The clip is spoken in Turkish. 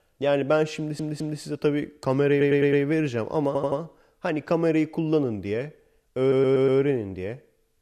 Yani ben şimdi size tabii kamerayı vereceğim ama hani kamerayı kullanın diye öğrenin diye